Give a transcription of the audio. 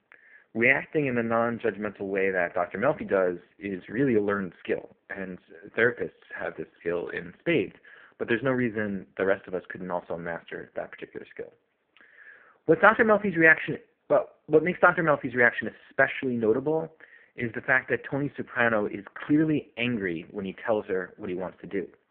reacting in the non-judgmental way that dr. Melfi does is really a learned skill and therapists have this skill in spades but there's no reason the rest of us couldn't also master that particular skill what dr. Melfi's reaction but what makes dr melfi's reaction especially notable is the fact that tony soprano is clearly angry when he tells her what he wants to do.